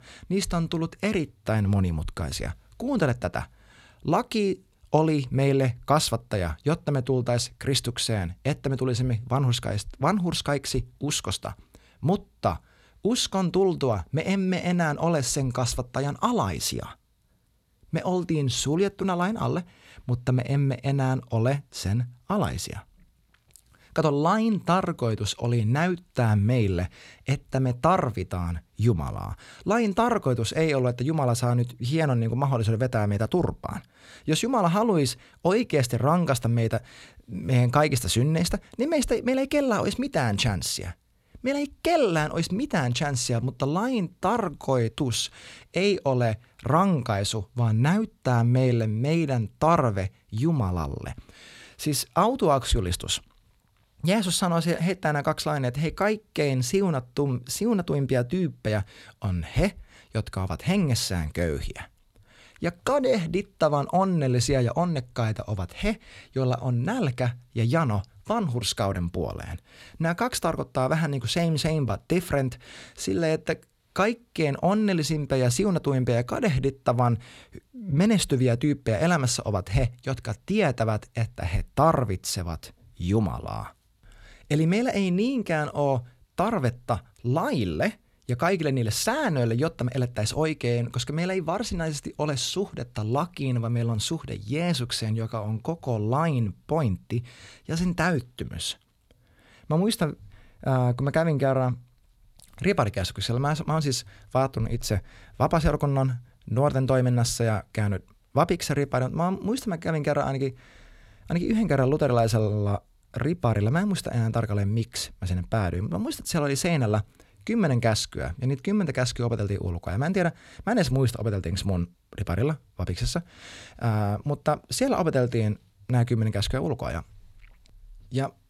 niistä on tullut erittäin monimutkaisia. Kuuntele tätä. Laki oli meille kasvattaja, jotta me tultaisiin Kristukseen, että me tulisimme vanhurskaiksi uskosta. Mutta. Uskon tultua, me emme enää ole sen kasvattajan alaisia. Me oltiin suljettuna lain alle, mutta me emme enää ole sen alaisia. Kato, lain tarkoitus oli näyttää meille, että me tarvitaan Jumalaa. Lain tarkoitus ei ollut, että Jumala saa nyt hienon niin kuin mahdollisuuden vetää meitä turpaan. Jos Jumala haluaisi oikeasti rankasta meitä, meidän kaikista synneistä, niin meistä, meillä ei kellään olisi mitään chanssia. Meillä ei kellään olisi mitään chanssia, mutta lain tarkoitus ei ole rankaisu, vaan näyttää meille meidän tarve Jumalalle. Siis autuaksjulistus. Jeesus se, heittäen nämä kaksi lainaa, että hei, kaikkein siunattum, siunatuimpia tyyppejä on he, jotka ovat hengessään köyhiä. Ja kadehdittavan onnellisia ja onnekkaita ovat he, joilla on nälkä ja jano vanhurskauden puoleen. Nämä kaksi tarkoittaa vähän niin kuin same, same but different, sille että kaikkein onnellisimpia ja siunatuimpia ja kadehdittavan menestyviä tyyppejä elämässä ovat he, jotka tietävät, että he tarvitsevat Jumalaa. Eli meillä ei niinkään ole tarvetta laille – ja kaikille niille säännöille, jotta me elettäisiin oikein, koska meillä ei varsinaisesti ole suhdetta lakiin, vaan meillä on suhde Jeesukseen, joka on koko lain pointti ja sen täyttymys. Mä muistan, äh, kun mä kävin kerran Ripaarikeskuksella, mä, mä oon siis vaatunut itse Vapasjärkonnan nuorten toiminnassa ja käynyt Vapiksi riparin, mutta Mä olen, muistan, että mä kävin kerran ainakin, ainakin yhden kerran luterilaisella riparilla. Mä en muista enää tarkalleen miksi mä sinne päädyin, mutta mä muistan, että siellä oli seinällä. Kymmenen käskyä. Ja niitä kymmenen käskyä opeteltiin ulkoa. Ja mä en tiedä, mä en edes muista, opeteltiinko mun riparilla vapiksessa. Äh, mutta siellä opeteltiin nämä kymmenen käskyä ulkoa. Ja